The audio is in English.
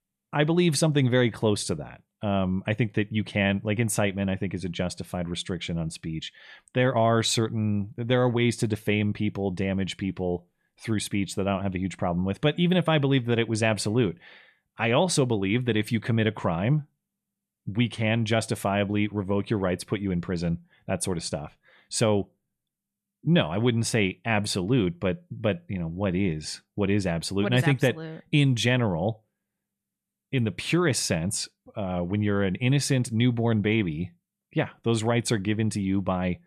i believe something very close to that um, i think that you can like incitement i think is a justified restriction on speech there are certain there are ways to defame people damage people through speech that i don't have a huge problem with but even if i believe that it was absolute i also believe that if you commit a crime we can justifiably revoke your rights put you in prison that sort of stuff. So no, I wouldn't say absolute, but but you know what is, what is absolute? What and is I think absolute? that in general, in the purest sense, uh, when you're an innocent newborn baby, yeah, those rights are given to you by